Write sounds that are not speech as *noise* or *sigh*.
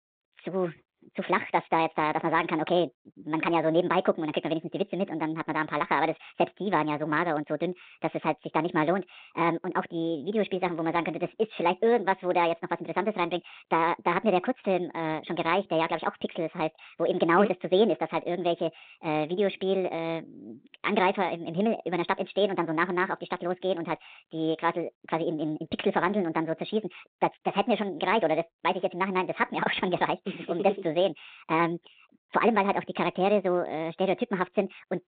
zu, zu flach, dass da jetzt da, dass man sagen kann, okay, man kann ja so nebenbei gucken und dann kriegt man wenigstens die Witze mit und dann hat man da ein paar Lache, aber das, selbst die waren ja so mager und so dünn. Dass es halt sich da nicht mal lohnt. Ähm, und auch die Videospielsachen, wo man sagen könnte, das ist vielleicht irgendwas, wo da jetzt noch was Interessantes reinbringt. Da da hat mir der Kurzfilm äh, schon gereicht, der ja, glaube ich, auch Pixels heißt, wo eben genau mhm. das zu sehen ist, dass halt irgendwelche äh, Videospiel-Angreifer äh, im, im Himmel über einer Stadt entstehen und dann so nach und nach auf die Stadt losgehen und halt die quasi, quasi in, in, in Pixel verwandeln und dann so zerschießen. Das, das hätte mir schon gereicht, oder das weiß ich jetzt im Nachhinein, das hat mir auch schon gereicht, um *laughs* das zu sehen. Ähm, vor allem, weil halt auch die Charaktere so äh, stereotypenhaft sind und